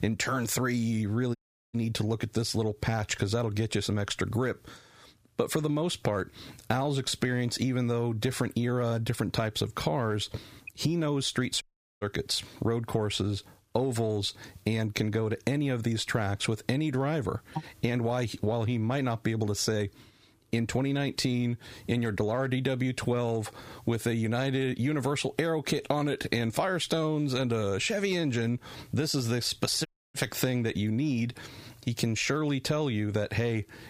in turn three you really need to look at this little patch because that'll get you some extra grip but for the most part al's experience even though different era different types of cars he knows street circuits road courses ovals and can go to any of these tracks with any driver and why while he might not be able to say in 2019 in your dalar dw12 with a United Universal Aero kit on it and Firestones and a Chevy engine, this is the specific thing that you need. He can surely tell you that. Hey,